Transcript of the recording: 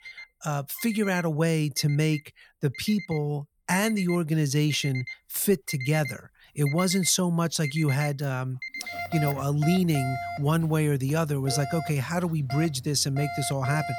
uh, figure out a way to make the people and the organization fit together. It wasn't so much like you had. Um, you know, a leaning one way or the other was like, okay, how do we bridge this and make this all happen?